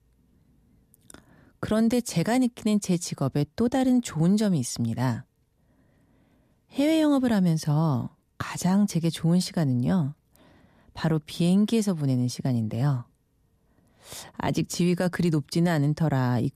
그런데 제가 느끼는 제 직업에 또 다른 좋은 점이 있습니다. 해외 영업을 하면서 가장 제게 좋은 시간은요. 바로 비행기에서 보내는 시간인데요. 아직 지위가 그리 높지는 않은 터라